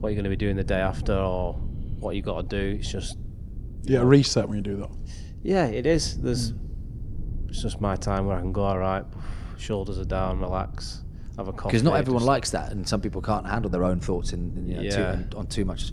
what you're going to be doing the day after or what you've got to do, it's just. Yeah, a reset when you do that. Yeah, it is, There's, mm. it's just my time where I can go, all right, shoulders are down, relax. Because not everyone just... likes that, and some people can't handle their own thoughts in, in, you know, yeah. too, on, on too much.